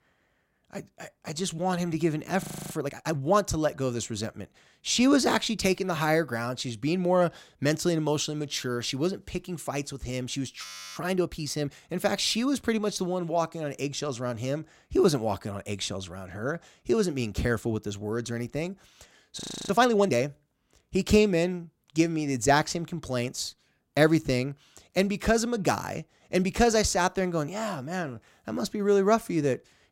I, I, I just want him to give an effort like I, I want to let go of this resentment she was actually taking the higher ground she's being more mentally and emotionally mature she wasn't picking fights with him she was trying to appease him in fact she was pretty much the one walking on eggshells around him he wasn't walking on eggshells around her he wasn't being careful with his words or anything so finally one day he came in giving me the exact same complaints everything and because i'm a guy and because i sat there and going yeah man that must be really rough for you that